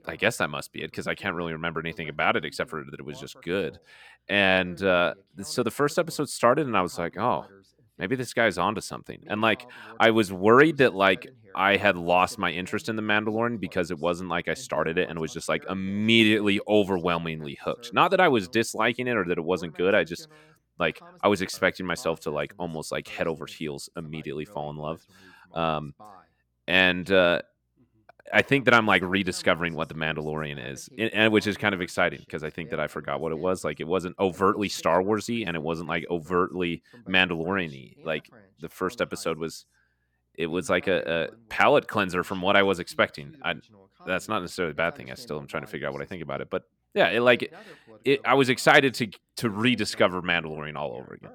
I guess that must be it because I can't really remember anything about it except for that it was just good. And uh, so the first episode started, and I was like, oh, maybe this guy's on to something. And like, I was worried that like I had lost my interest in the Mandalorian because it wasn't like I started it and was just like immediately overwhelmingly hooked. Not that I was disliking it or that it wasn't good. I just like i was expecting myself to like almost like head over heels immediately fall in love um and uh i think that i'm like rediscovering what the mandalorian is and, and which is kind of exciting because i think that i forgot what it was like it wasn't overtly star warsy and it wasn't like overtly Mandalorian-y. like the first episode was it was like a, a palate cleanser from what i was expecting I, that's not necessarily a bad thing i still am trying to figure out what i think about it but yeah it like it, it, I was excited to to rediscover Mandalorian all over again.